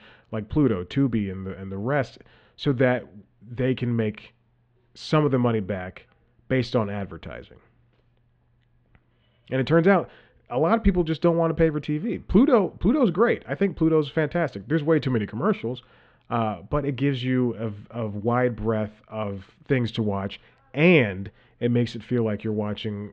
like Pluto Tubi and the and the rest so that they can make some of the money back based on advertising and it turns out a lot of people just don't want to pay for TV. Pluto Pluto's great. I think Pluto's fantastic. There's way too many commercials, uh, but it gives you a, a wide breadth of things to watch, and it makes it feel like you're watching